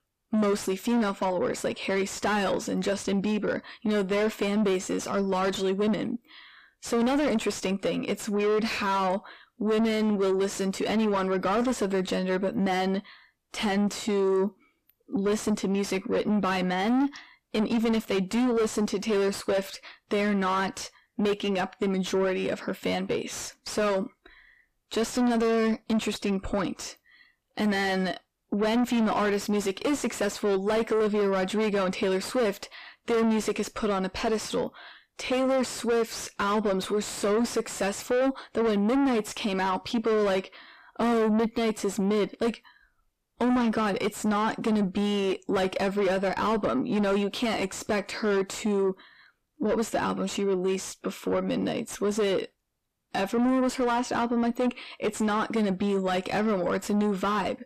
Mostly female followers like Harry Styles and Justin Bieber. You know, their fan bases are largely women. So, another interesting thing it's weird how women will listen to anyone regardless of their gender, but men tend to listen to music written by men. And even if they do listen to Taylor Swift, they're not making up the majority of her fan base. So, just another interesting point. And then when female artist music is successful like olivia rodrigo and taylor swift their music is put on a pedestal taylor swift's albums were so successful that when midnights came out people were like oh midnights is mid like oh my god it's not going to be like every other album you know you can't expect her to what was the album she released before midnights was it Evermore was her last album, I think. It's not gonna be like Evermore. It's a new vibe.